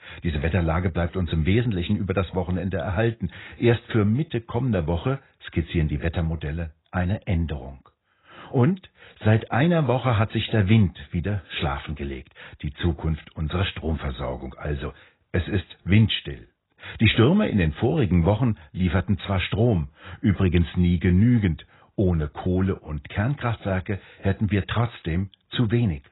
Diese Wetterlage bleibt uns im Wesentlichen über das Wochenende erhalten. Erst für Mitte kommender Woche skizzieren die Wettermodelle eine Änderung. Und seit einer Woche hat sich der Wind wieder schlafen gelegt. Die Zukunft unserer Stromversorgung. Also, es ist windstill. Die Stürme in den vorigen Wochen lieferten zwar Strom. Übrigens nie genügend. Ohne Kohle und Kernkraftwerke hätten wir trotzdem zu wenig